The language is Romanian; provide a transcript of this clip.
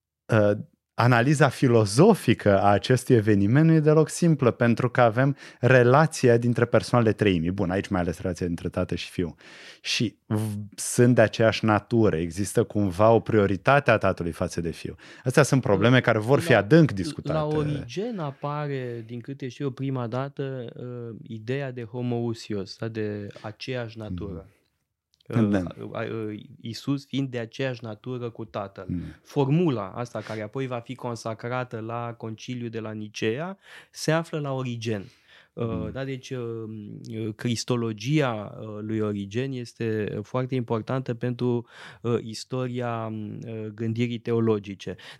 analiza filozofică a acestui eveniment nu e deloc simplă pentru că avem relația dintre persoanele treimii, bun aici mai ales relația dintre tată și fiu și sunt de aceeași natură există cumva o prioritate a tatălui față de fiu, astea sunt probleme la, care vor fi la, adânc discutate la Origen apare din câte știu eu prima dată ideea de homousios, de aceeași natură da. Iisus fiind de aceeași natură cu Tatăl Formula asta care apoi va fi consacrată La conciliu de la Nicea Se află la origen da, deci cristologia lui Origen este foarte importantă pentru istoria gândirii teologice.